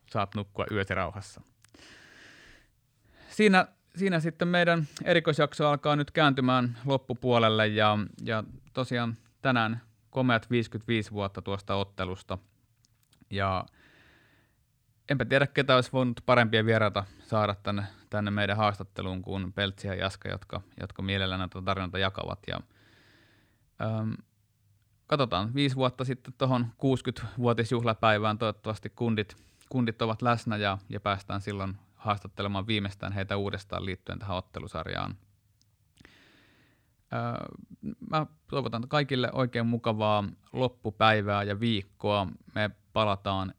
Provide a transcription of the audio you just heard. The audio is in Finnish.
saat nukkua yösi rauhassa. Siinä, siinä sitten meidän erikoisjakso alkaa nyt kääntymään loppupuolelle ja, ja tosiaan tänään Komeat 55 vuotta tuosta ottelusta. Ja enpä tiedä, ketä olisi voinut parempia vieraita saada tänne, tänne meidän haastatteluun kuin Peltsiä ja Jaska, jotka, jotka mielellään tätä tarinaa jakavat. Ja, öö, katsotaan viisi vuotta sitten tuohon 60-vuotisjuhlapäivään. Toivottavasti kundit, kundit ovat läsnä ja, ja päästään silloin haastattelemaan viimeistään heitä uudestaan liittyen tähän ottelusarjaan. Öö, mä toivotan kaikille oikein mukavaa loppupäivää ja viikkoa. Me palataan